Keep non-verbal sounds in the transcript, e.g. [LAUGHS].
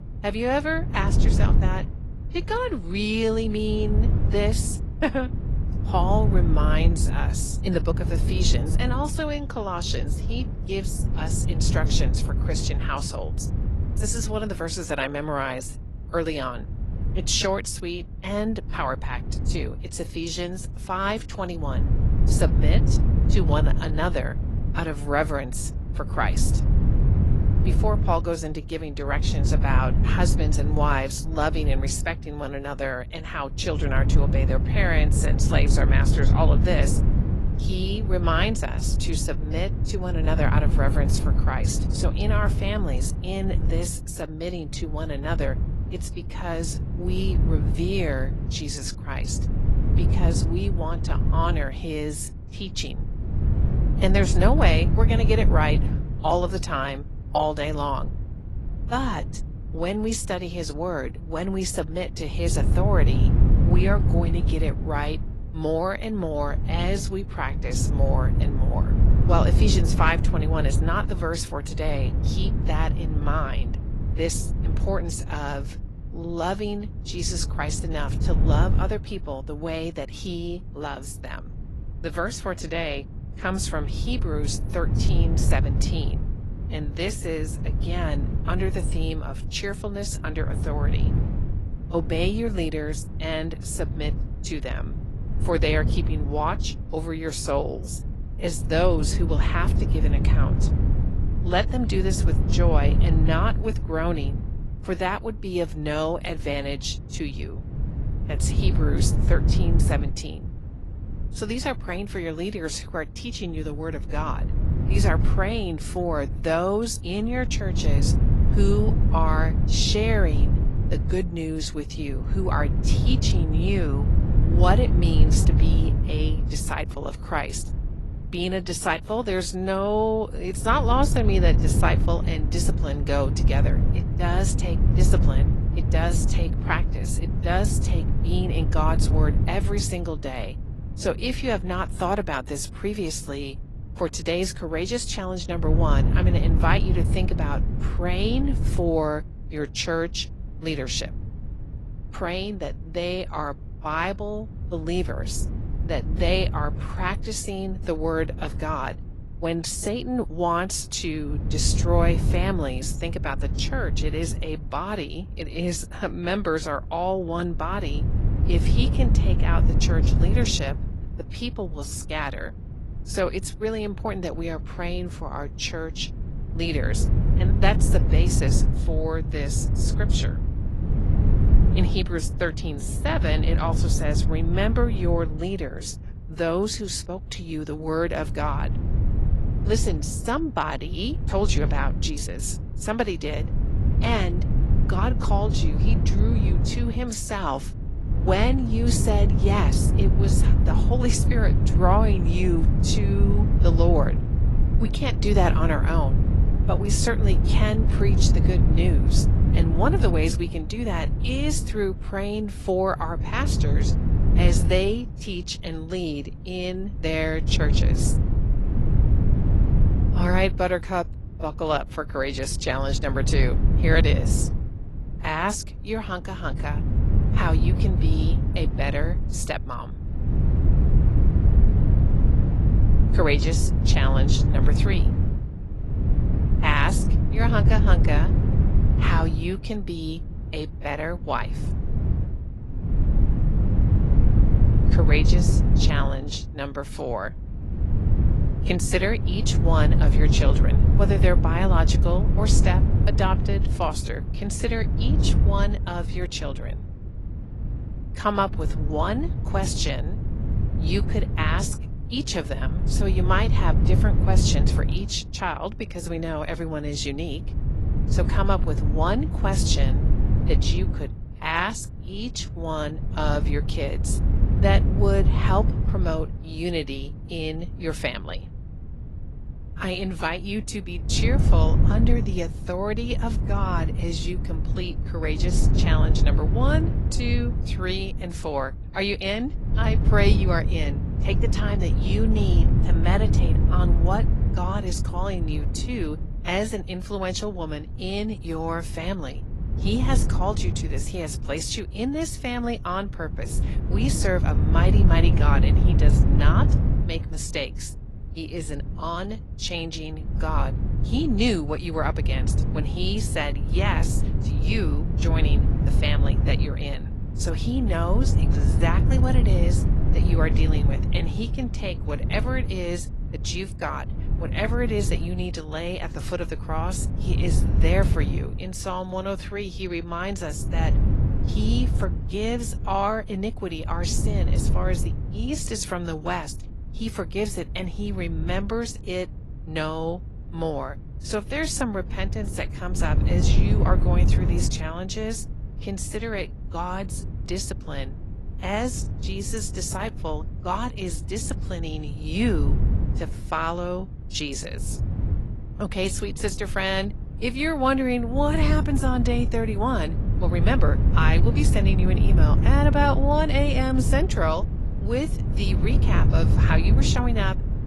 have you ever asked yourself that? Did God really mean this? [LAUGHS] Paul reminds us in the book of Ephesians and also in Colossians he gives us instructions for Christian households. This is one of the verses that I memorized early on. It's short, sweet, and power-packed too. It's Ephesians 5:21. Submit to one another out of reverence for Christ. Before Paul goes into giving directions about husbands and wives loving and respecting one another and how children are to obey their parents and slaves are masters, all of this, he reminds us to submit to one another out of reverence for Christ. So, in our families, in this submitting to one another, it's because we revere Jesus Christ, because we want to honor his teaching. And there's no way we're going to get it right all of the time. All day long. But when we study his word, when we submit to his authority, we are going to get it right more and more as we practice more and more. While Ephesians 5.21 is not the verse for today. Keep that in mind, this importance of loving Jesus Christ enough to love other people the way that He loves them. The verse for today comes from Hebrews 13:17 and this is again under the theme of cheerfulness under authority obey your leaders and submit to them for they are keeping watch over your souls as those who will have to give an account let them do this with joy and not with groaning for that would be of no advantage to you that's hebrews 13:17 so these are praying for your leaders who are teaching you the word of god these are praying for those in your churches who are sharing the good news with you, who are teaching you what it means to be a disciple of Christ. Being a disciple, there's no it's not lost on me that disciple and discipline go together. It does take discipline, it does take practice, it does take being in God's word every single day. So if you have not thought about this previously, for today's courageous challenge number one i'm going to invite you to think about praying for your church leadership praying that they are bible believers that they are practicing the word of god when satan wants to destroy families think about the church it is a body it is members are all one body if he can take out the church leadership the people will scatter so it's really important that we are praying for our church leaders and that's the basis for this scripture. In Hebrews 13:7 it also says remember your leaders those who spoke to you the word of God. Listen somebody told you about Jesus somebody did and God called you he drew you to himself when you said yes, it was the Holy Spirit drawing you to the Lord. We can't do that on our own, but we certainly can preach the good news. And one of the ways we can do that is through praying for our pastors as they teach and lead in their churches. All right, Buttercup, buckle up for courageous challenge number two. Here it is: Ask your hunka-hanka how you can be a better stepmom. Courageous challenge number 3. Ask your hunka hunka how you can be a better wife. Courageous challenge number 4. Consider each one of your children, whether they're biological or step, adopted, foster, consider each one of your children. Come up with one question you could ask each of them. So, you might have different questions for each child because we know everyone is unique. So, come up with one question that you could ask each one of your kids that would help promote unity in your family. I invite you to be cheerful under the authority of God as you complete courageous challenge number one. Two, three, and four. Are you in? I pray you are in. Take the time that you need to meditate on what God is calling you to as an influential woman in your family. He has called you to this, He has placed you in this family on purpose. We serve a mighty, mighty God, and He does not make mistakes. He is an unchanging God. He knew what you were up against when he said yes to you joining the family that you're in. So he knows exactly what it is that you are dealing with and he can take whatever it is that you've got, whatever it is that you need to lay at the foot of the cross. He is there for you. In Psalm 103 he reminds us that he forgives our iniquity, our sin as far as the east is from the west. He forgives it and he remembers it no more. So if there's some repentance that comes up as you are going through these challenges, consider it God's discipline. As Jesus' disciple, God is disciplining you to follow Jesus. Okay, sweet sister friend, if you're wondering what happens on day 31, well, remember, I will be sending you an email at about 1 a.m. Central with the recap of how you were showing up